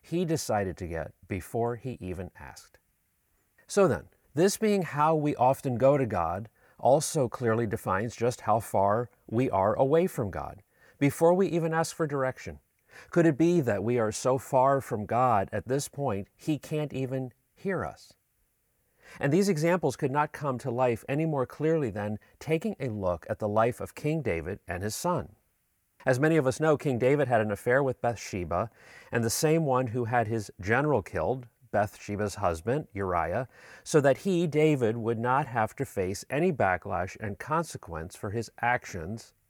He decided to get before He even asked. So then, this being how we often go to God also clearly defines just how far we are away from God before we even ask for direction. Could it be that we are so far from God at this point he can't even hear us? And these examples could not come to life any more clearly than taking a look at the life of King David and his son. As many of us know, King David had an affair with Bathsheba and the same one who had his general killed, Bathsheba's husband, Uriah, so that he, David, would not have to face any backlash and consequence for his actions